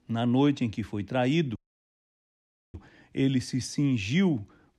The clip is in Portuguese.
na noite em que foi traído, ele se cingiu